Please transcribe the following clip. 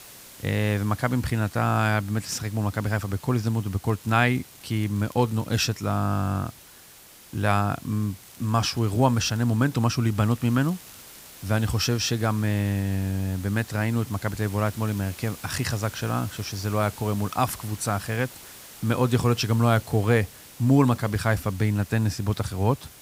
ומכבי, מבחינתה, היה באמת לשחק מול מכבי חיפה בכל הזדמנות ובכל תנאי, כי היא מאוד נואשת למשהו, אירוע משנה מומנטום, משהו להיבנות ממנו. ואני חושב שגם äh, באמת ראינו את מכבי תל אביב עולה אתמול עם ההרכב הכי חזק שלה. אני חושב שזה לא היה קורה מול אף קבוצה אחרת. מאוד יכול להיות שגם לא היה קורה מול מכבי חיפה בהינתן נסיבות אחרות.